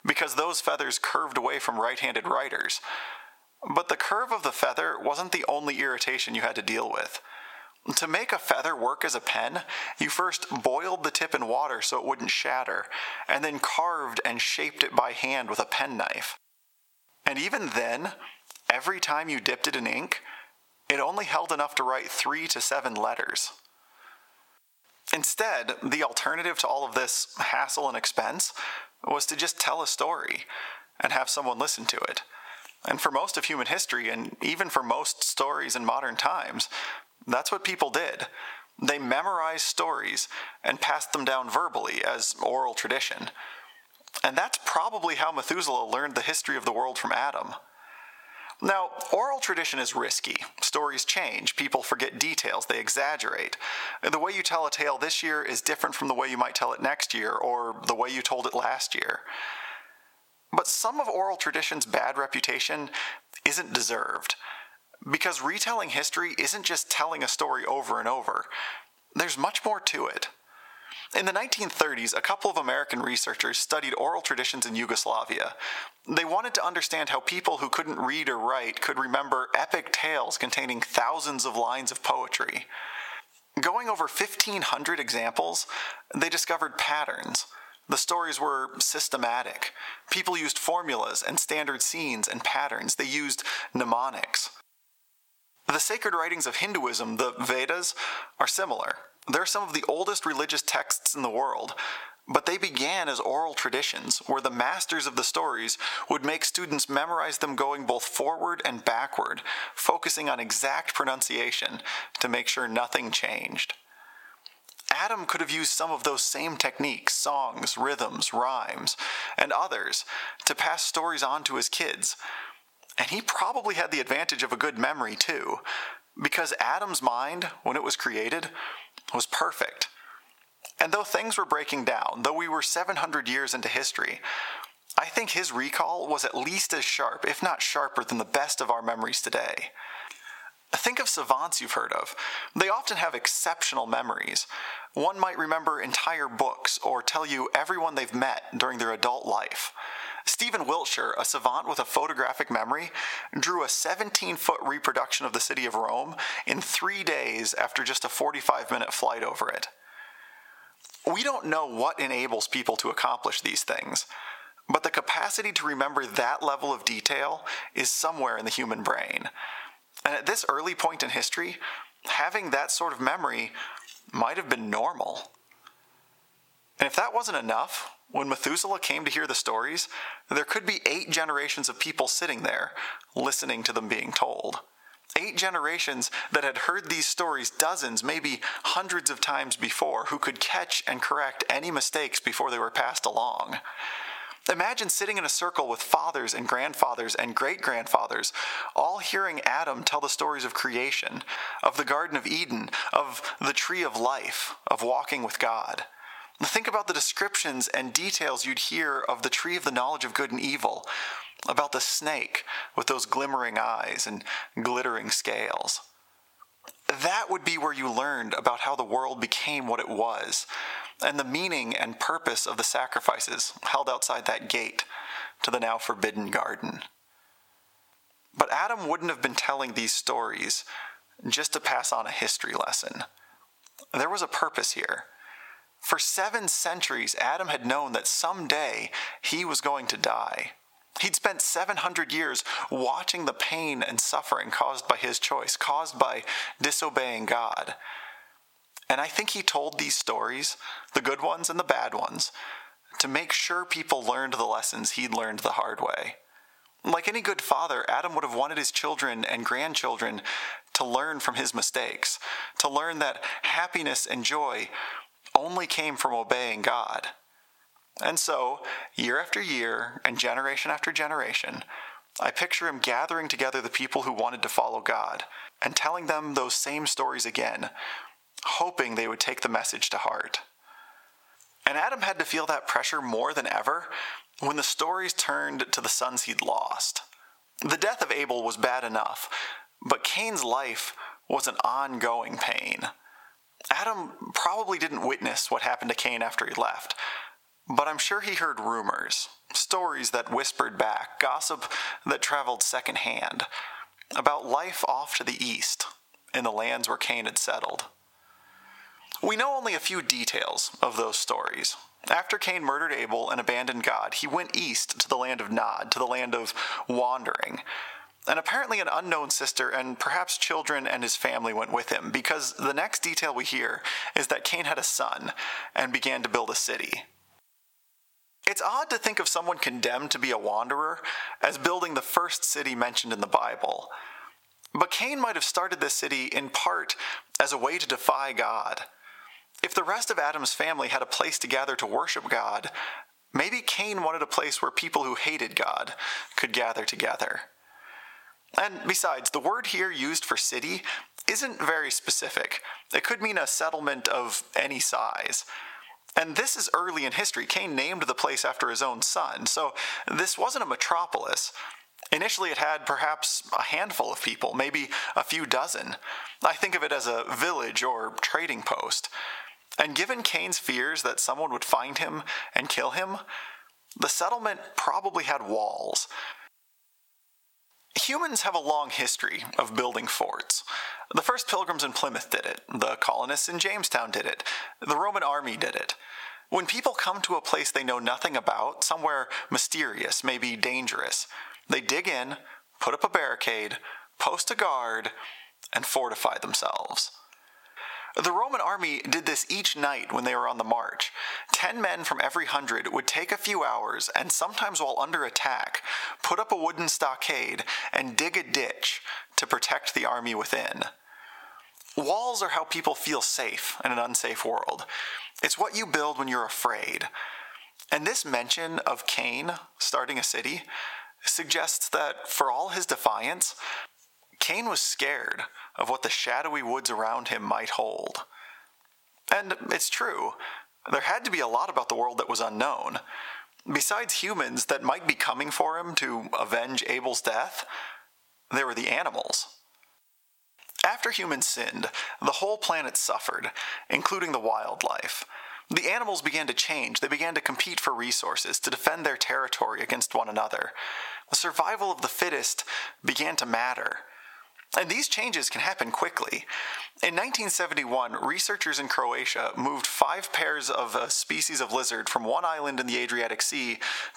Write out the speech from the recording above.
because those feathers curved away from right handed writers. But the curve of the feather wasn't the only irritation you had to deal with. To make a feather work as a pen, you first boiled the tip in water so it wouldn't shatter, and then carved and shaped it by hand with a penknife. And even then, every time you dipped it in ink, it only held enough to write three to seven letters. Instead, the alternative to all of this hassle and expense was to just tell a story and have someone listen to it. And for most of human history, and even for most stories in modern times, that's what people did. They memorized stories and passed them down verbally as oral tradition. And that's probably how Methuselah learned the history of the world from Adam. Now, oral tradition is risky. Stories change. People forget details. They exaggerate. The way you tell a tale this year is different from the way you might tell it next year or the way you told it last year. But some of oral tradition's bad reputation isn't deserved. Because retelling history isn't just telling a story over and over, there's much more to it. In the 1930s, a couple of American researchers studied oral traditions in Yugoslavia. They wanted to understand how people who couldn't read or write could remember epic tales containing thousands of lines of poetry. Going over 1,500 examples, they discovered patterns. The stories were systematic. People used formulas and standard scenes and patterns, they used mnemonics. The sacred writings of Hinduism, the Vedas, are similar. They're some of the oldest religious texts in the world, but they began as oral traditions where the masters of the stories would make students memorize them going both forward and backward, focusing on exact pronunciation to make sure nothing changed. Adam could have used some of those same techniques songs, rhythms, rhymes, and others to pass stories on to his kids. And he probably had the advantage of a good memory, too, because Adam's mind, when it was created, Was perfect. And though things were breaking down, though we were 700 years into history, I think his recall was at least as sharp, if not sharper, than the best of our memories today. Think of savants you've heard of. They often have exceptional memories. One might remember entire books or tell you everyone they've met during their adult life. Stephen Wiltshire, a savant with a photographic memory, Drew a 17 foot reproduction of the city of Rome in three days after just a 45 minute flight over it. We don't know what enables people to accomplish these things, but the capacity to remember that level of detail is somewhere in the human brain. And at this early point in history, having that sort of memory might have been normal. And if that wasn't enough, when Methuselah came to hear the stories, there could be eight generations of people sitting there. Listening to them being told. Eight generations that had heard these stories dozens, maybe hundreds of times before, who could catch and correct any mistakes before they were passed along. Imagine sitting in a circle with fathers and grandfathers and great grandfathers, all hearing Adam tell the stories of creation, of the Garden of Eden, of the tree of life, of walking with God. Think about the descriptions and details you'd hear of the tree of the knowledge of good and evil, about the snake. With those glimmering eyes and glittering scales. That would be where you learned about how the world became what it was, and the meaning and purpose of the sacrifices held outside that gate to the now forbidden garden. But Adam wouldn't have been telling these stories just to pass on a history lesson. There was a purpose here. For seven centuries, Adam had known that someday he was going to die. He'd spent 700 years watching the pain and suffering caused by his choice, caused by disobeying God. And I think he told these stories, the good ones and the bad ones, to make sure people learned the lessons he'd learned the hard way. Like any good father, Adam would have wanted his children and grandchildren to learn from his mistakes, to learn that happiness and joy only came from obeying God. And so, Year after year and generation after generation, I picture him gathering together the people who wanted to follow God and telling them those same stories again, hoping they would take the message to heart. And Adam had to feel that pressure more than ever when the stories turned to the sons he'd lost. The death of Abel was bad enough, but Cain's life was an ongoing pain. Adam probably didn't witness what happened to Cain after he left. But I'm sure he heard rumors, stories that whispered back, gossip that traveled secondhand, about life off to the east in the lands where Cain had settled. We know only a few details of those stories. After Cain murdered Abel and abandoned God, he went east to the land of Nod, to the land of wandering. And apparently, an unknown sister and perhaps children and his family went with him, because the next detail we hear is that Cain had a son and began to build a city. It's odd to think of someone condemned to be a wanderer as building the first city mentioned in the Bible. But Cain might have started this city in part as a way to defy God. If the rest of Adam's family had a place to gather to worship God, maybe Cain wanted a place where people who hated God could gather together. And besides, the word here used for city isn't very specific, it could mean a settlement of any size. And this is early in history. Cain named the place after his own son, so this wasn't a metropolis. Initially, it had perhaps a handful of people, maybe a few dozen. I think of it as a village or trading post. And given Cain's fears that someone would find him and kill him, the settlement probably had walls. Humans have a long history of building forts. The first pilgrims in Plymouth did it, the colonists in Jamestown did it, the Roman army did it. When people come to a place they know nothing about, somewhere mysterious, maybe dangerous, they dig in, put up a barricade, post a guard, and fortify themselves. The Roman army did this each night when they were on the march. Ten men from every hundred would take a few hours and sometimes while under attack, put up a wooden stockade and dig a ditch to protect the army within. Walls are how people feel safe in an unsafe world. It's what you build when you're afraid. And this mention of Cain starting a city suggests that for all his defiance, Cain was scared of what the shadowy woods around him might hold. And it's true, there had to be a lot about the world that was unknown. Besides humans that might be coming for him to avenge Abel's death, there were the animals. After humans sinned, the whole planet suffered, including the wildlife. The animals began to change. They began to compete for resources to defend their territory against one another. The survival of the fittest began to matter. And these changes can happen quickly. In 1971, researchers in Croatia moved five pairs of a species of lizard from one island in the Adriatic Sea